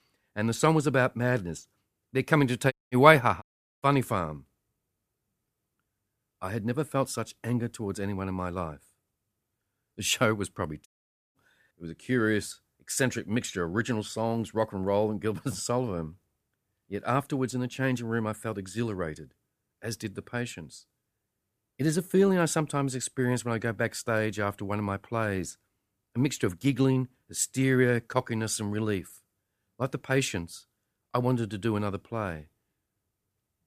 and the song was about madness. They're coming to take me way, haha, funny farm. I had never felt such anger towards anyone in my life. The show was probably terrible. It was a curious, eccentric mixture of original songs, rock and roll, and Gilbert and Sullivan. Yet afterwards, in the changing room, I felt exhilarated, as did the patients. It is a feeling I sometimes experience when I go backstage after one of my plays a mixture of giggling, hysteria, cockiness, and relief. Like the patients, I wanted to do another play,